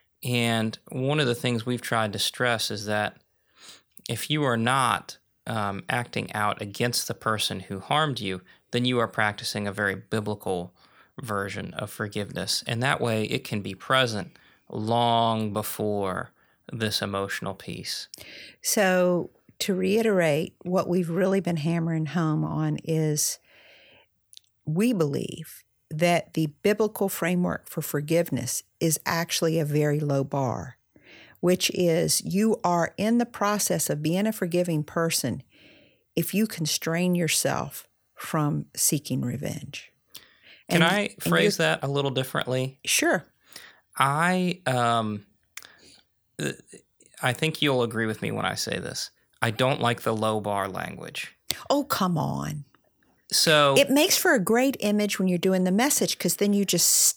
and one of the things we've tried to stress is that if you are not um, acting out against the person who harmed you, then you are practicing a very biblical version of forgiveness. And that way it can be present long before this emotional piece. So, to reiterate, what we've really been hammering home on is we believe that the biblical framework for forgiveness is actually a very low bar. Which is, you are in the process of being a forgiving person if you constrain yourself from seeking revenge. Can and, I and phrase you, that a little differently? Sure. I, um, I think you'll agree with me when I say this. I don't like the low bar language. Oh come on! So it makes for a great image when you're doing the message because then you just